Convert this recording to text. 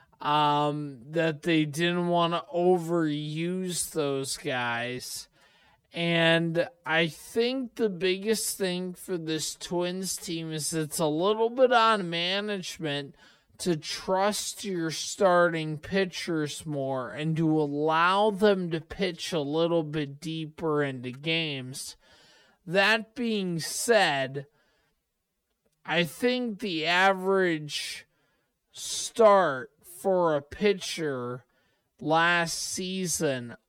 um, that they didn't want to overuse those guys and i think the biggest thing for this twins team is it's a little bit on management to trust your starting pitchers more and to allow them to pitch a little bit deeper into games that being said i think the average start for a pitcher last season